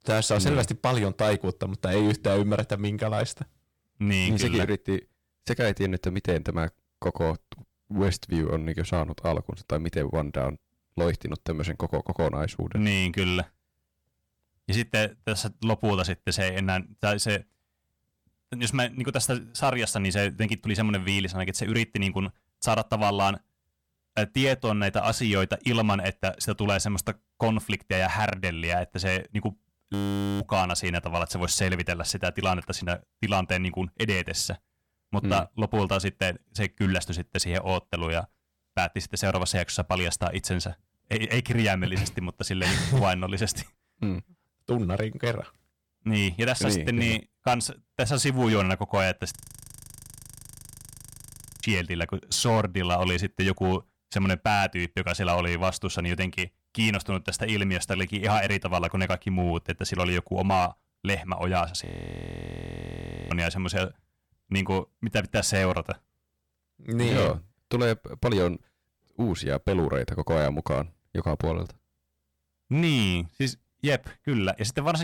tässä on niin. selvästi paljon taikuutta, mutta ei yhtään ymmärretä minkälaista. Niin, niin, kyllä. Sekin yritti, sekä ei tiennyt, että miten tämä koko Westview on niin saanut alkunsa, tai miten Wanda on loihtinut tämmöisen koko kokonaisuuden. Niin, kyllä. Ja sitten tässä lopulta sitten se ei enää, tai se, jos mä niin kuin tästä sarjasta, niin se jotenkin tuli semmoinen viilisänäkin, että se yritti niin kuin saada tavallaan tietoon näitä asioita ilman, että se tulee semmoista konfliktia ja härdelliä, että se niin kuin mukana siinä tavalla, että se voisi selvitellä sitä tilannetta siinä tilanteen niin kuin edetessä mutta hmm. lopulta sitten se kyllästyi sitten siihen ootteluun ja päätti sitten seuraavassa jaksossa paljastaa itsensä ei, ei kirjaimellisesti, mutta silleen hmm. tunnarin Tunnariin kerran. Niin, ja tässä niin, sitten niin, niin kans, tässä on koko ajan, että sitten Shieldillä, kun Swordilla oli sitten joku semmoinen päätyyppi, joka siellä oli vastuussa niin jotenkin kiinnostunut tästä ilmiöstä, eli ihan eri tavalla kuin ne kaikki muut, että sillä oli joku oma lehmä ojaansa siinä, sivujuonia semmoisia Niinku mitä pitää seurata. Niin, niin joo. Tulee paljon uusia pelureita koko ajan mukaan joka puolelta. Niin siis jep kyllä. Ja sitten